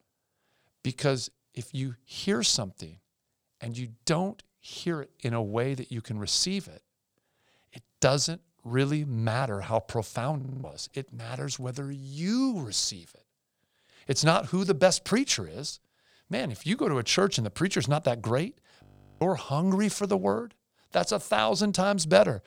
Because if you hear something and you don't hear it in a way that you can receive it, it doesn't really matter how profound was it matters whether you receive it it's not who the best preacher is man if you go to a church and the preacher's not that great you're hungry for the word that's a thousand times better